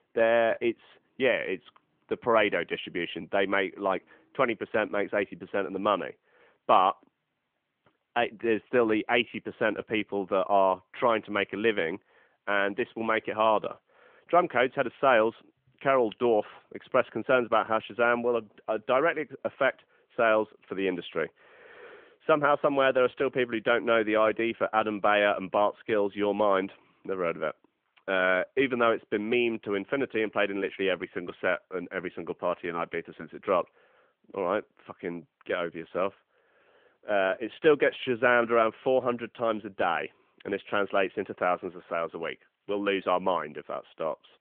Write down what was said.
they it's yeah it's the pareto distribution they make like 20% makes 80% of the money but uh, there's still the 80% of people that are trying to make a living and this will make it harder drum codes had a sales Carol Dorf expressed concerns about how Shazam will ad- ad- directly affect sales for the industry. Somehow, somewhere, there are still people who don't know the ID for Adam Bayer and Bart Skills Your Mind. Never heard of it. Uh, even though it's been memed to infinity and played in literally every single set and every single party in Ibiza since it dropped. All right, fucking get over yourself. Uh, it still gets Shazammed around 400 times a day, and this translates into thousands of sales a week. We'll lose our mind if that stops.